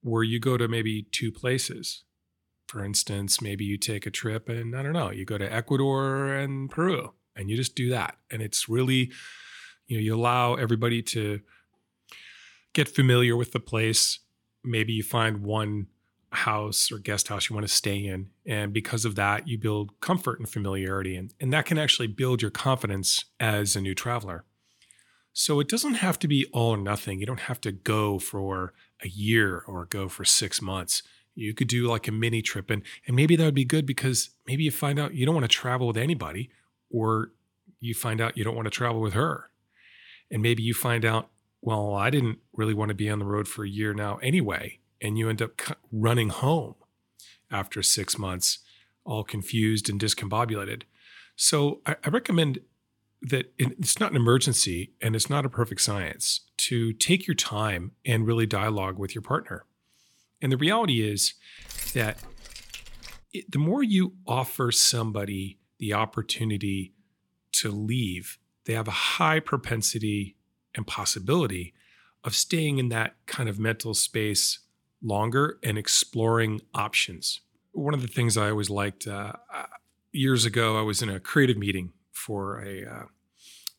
where you go to maybe two places for instance maybe you take a trip and i don't know you go to ecuador and peru and you just do that and it's really you know you allow everybody to get familiar with the place maybe you find one house or guest house you want to stay in and because of that you build comfort and familiarity and, and that can actually build your confidence as a new traveler so it doesn't have to be all or nothing you don't have to go for a year or go for six months you could do like a mini trip and and maybe that would be good because maybe you find out you don't want to travel with anybody or you find out you don't want to travel with her and maybe you find out well i didn't really want to be on the road for a year now anyway and you end up running home after six months, all confused and discombobulated. So, I recommend that it's not an emergency and it's not a perfect science to take your time and really dialogue with your partner. And the reality is that it, the more you offer somebody the opportunity to leave, they have a high propensity and possibility of staying in that kind of mental space. Longer and exploring options. One of the things I always liked uh, years ago, I was in a creative meeting for a uh,